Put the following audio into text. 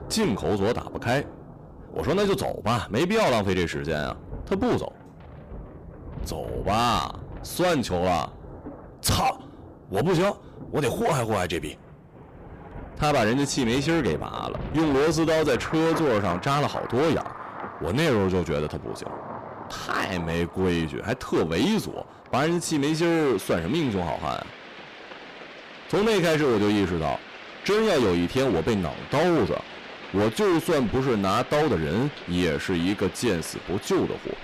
进口锁打不开，我说那就走吧，没必要浪费这时间啊。他不走，走吧，算球了，操！我不行，我得祸害祸害这逼。他把人家气门芯给拔了，用螺丝刀在车座上扎了好多眼儿。我那时候就觉得他不行，太没规矩，还特猥琐，拔人家气门芯算什么英雄好汉啊？从那开始我就意识到，真要有一天我被攮刀子。我就算不是拿刀的人，也是一个见死不救的货